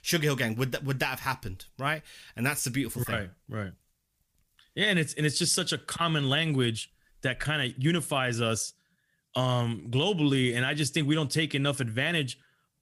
Sugar Hill Gang, would that would that have happened, right? And that's the beautiful thing. Right, right. Yeah, and it's and it's just such a common language that kind of unifies us. Um, globally, and I just think we don't take enough advantage